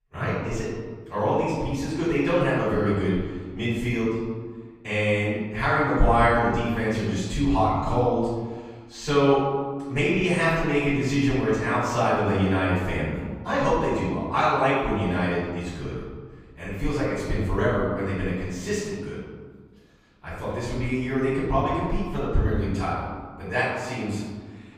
right? Is it? Are all these pieces good? They don't have a very good midfield. And Harry Maguire and the defense are just too hot and cold. So maybe you have to make a decision where it's outside of the United family. I hope they do well. I like when United is good. And it feels like it's been forever when they've been a consistent good. I thought this would be a year where they could probably compete for the Premier League title, but that seems